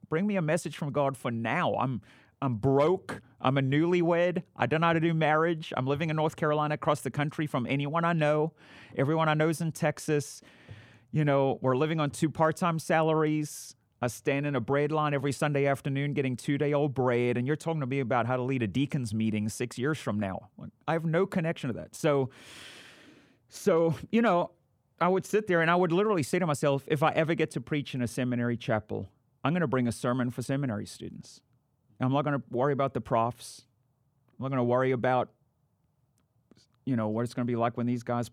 bring me a message from God for now. I'm I'm broke. I'm a newlywed. I don't know how to do marriage. I'm living in North Carolina across the country from anyone I know. Everyone I know is in Texas. You know, we're living on two part-time salaries. I stand in a bread line every Sunday afternoon getting two day old bread, and you're talking to me about how to lead a deacon's meeting six years from now. I have no connection to that. So, so, you know, I would sit there and I would literally say to myself if I ever get to preach in a seminary chapel, I'm going to bring a sermon for seminary students. I'm not going to worry about the profs. I'm not going to worry about, you know, what it's going to be like when these guys